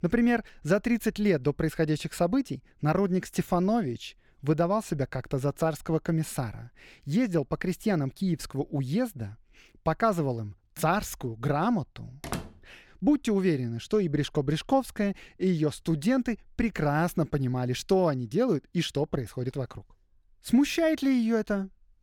Например, за 30 лет до происходящих событий народник Стефанович выдавал себя как-то за царского комиссара, ездил по крестьянам Киевского уезда, показывал им царскую грамоту. Будьте уверены, что и Брешко Брешковская, и ее студенты прекрасно понимали, что они делают и что происходит вокруг. Смущает ли ее это?